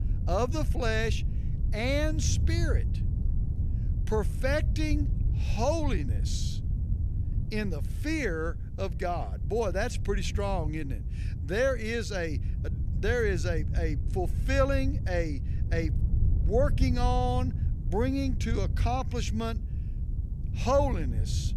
of the flesh and spirit, perfecting holiness in the fear of god boy that's pretty strong isn't it there is a, a there is a, a fulfilling a a working on bringing to accomplishment holiness